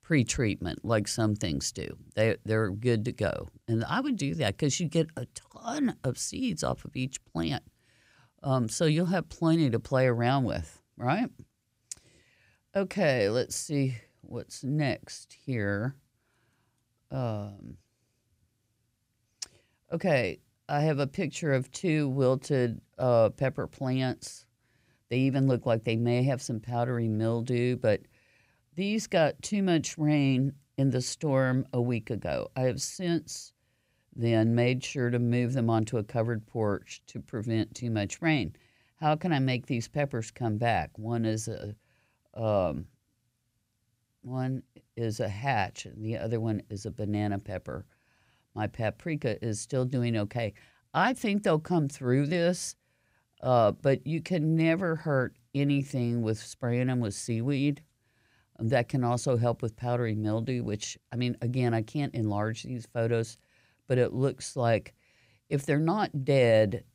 pretreatment like some things do. They, they're good to go. And I would do that because you get a ton of seeds off of each plant. Um, so, you'll have plenty to play around with, right? Okay, let's see what's next here. Um, okay, I have a picture of two wilted uh, pepper plants. They even look like they may have some powdery mildew, but these got too much rain in the storm a week ago. I have since then made sure to move them onto a covered porch to prevent too much rain how can i make these peppers come back one is a um, one is a hatch and the other one is a banana pepper my paprika is still doing okay i think they'll come through this uh, but you can never hurt anything with spraying them with seaweed that can also help with powdery mildew which i mean again i can't enlarge these photos but it looks like if they're not dead,